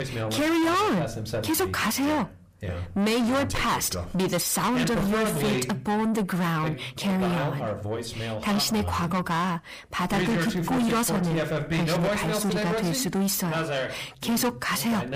Carry On! 계속 가세요. May your past be the sound of your feet upon the ground. Carry On. 당신의 과거가 바닥을 딛고 일어서는 당신의 발소리가 될 수도 있어요. 계속 가세요.